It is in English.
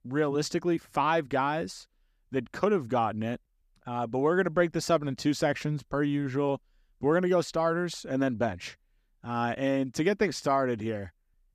realistically five guys that could have gotten it. Uh, but we're going to break this up into two sections per usual. We're going to go starters and then bench. Uh, and to get things started here,